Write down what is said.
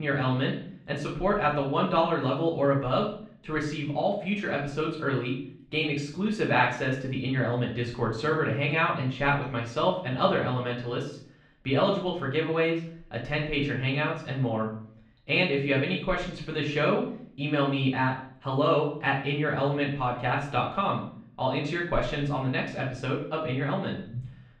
and support at the $1 level or above to receive all future episodes early, gain exclusive access to the In Your Element Discord server to hang out and chat with myself and other Elementalists, be eligible for giveaways attend patron hangouts and more. And if you have any questions for the show, email me at hello at in your podcast.com I'll answer your questions on the next episode of In Your Element.